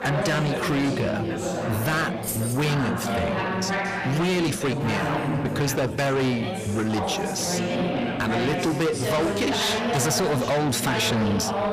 and Danny Kruger, that wing of things really freaked me out. Because they're very religious and a little bit volkish. There's a sort of old fashioned,